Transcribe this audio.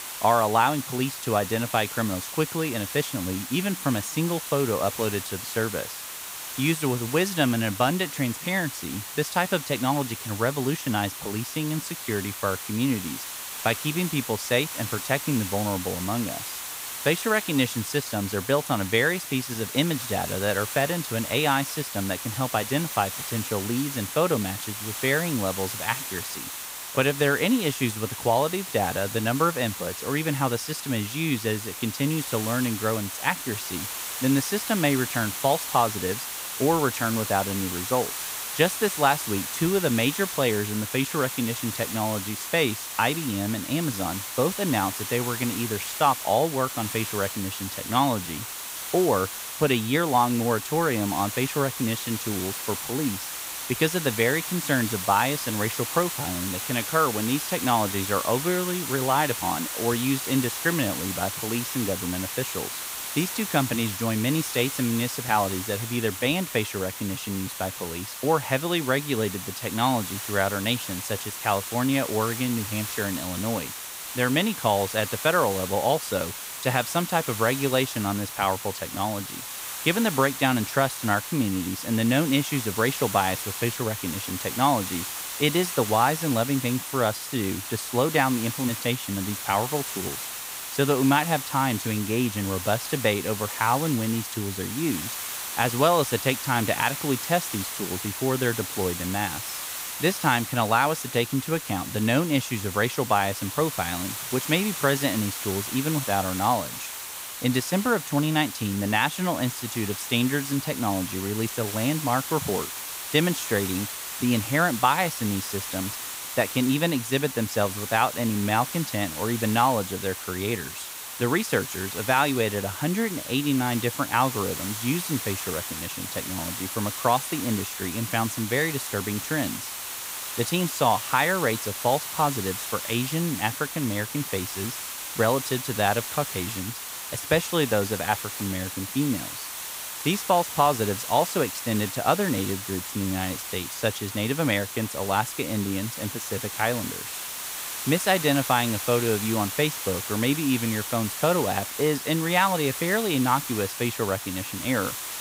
are allowing police to identify criminals quickly and efficiently, even from a single photo uploaded to the service. Used with wisdom and abundant transparency, this type of technology can revolutionize policing and security for our communities by keeping people safe and protecting the vulnerable among us. Facial recognition systems are built on various pieces of image data that are fed into an AI system that can help identify potential leads and photo matches with varying levels of accuracy. But if there are any issues with the quality of data, the number of inputs, or even how the system is used as it continues to learn and grow in its accuracy, then the system may return false positives or return without any results. Just this last week, two of the major players in the facial recognition technology space, IBM and Amazon, both announced that they were going to either stop all work on facial recognition technology. Or put a year long moratorium on facial recognition tools for police because of the very concerns of bias and racial profiling that can occur when these technologies are overly relied upon or used indiscriminately by police and government officials. These two companies join many states and municipalities that have either banned facial recognition use by police or heavily regulated the technology throughout our nation, such as California, Oregon, New Hampshire, and Illinois there are many calls at the federal level also to have some type of regulation on this powerful technology given the breakdown in trust in our communities and the known issues of racial bias with facial recognition technologies it is the wise and loving thing for us to do to slow down the implementation of these powerful tools so that we might have time to engage in robust debate over how and when these tools are used as well as to take time to adequately test these tools before they're deployed in mass this time can allow us to take into account the known issues of racial bias and profiling, which may be present in these tools even without our knowledge. In December of 2019, the National Institute of Standards and Technology released a landmark report demonstrating the inherent bias in these systems that can even exhibit themselves without any malcontent or even knowledge of their creators. The researchers evaluated 189 different algorithms used in facial recognition technology from across the industry and found some very disturbing trends. The team saw higher rates of false positives for Asian and African American faces relative to that of Caucasians, especially those of African American females. These false positives also extended to other native groups in the United States, such as Native Americans, Alaska Indians, and Pacific Islanders. Misidentifying a photo of you on Facebook or maybe even your phone's photo app is, in reality, a fairly innocuous facial recognition error